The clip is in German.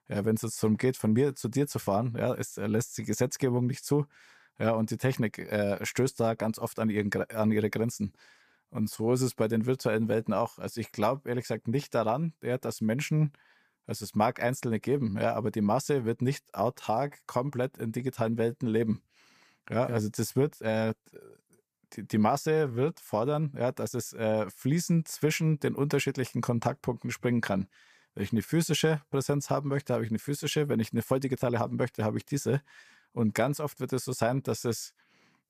Ja, wenn es jetzt darum geht, von mir zu dir zu fahren, ja, ist, äh, lässt die Gesetzgebung nicht zu. Ja, und die Technik äh, stößt da ganz oft an, ihren, an ihre Grenzen. Und so ist es bei den virtuellen Welten auch. Also ich glaube ehrlich gesagt nicht daran, eher, dass Menschen, also es mag Einzelne geben, ja, aber die Masse wird nicht autark komplett in digitalen Welten leben. Ja, ja. Also das wird äh, die, die Masse wird fordern, ja, dass es äh, fließend zwischen den unterschiedlichen Kontaktpunkten springen kann. Wenn ich eine physische Präsenz haben möchte, habe ich eine physische. Wenn ich eine voll digitale haben möchte, habe ich diese. Und ganz oft wird es so sein, dass es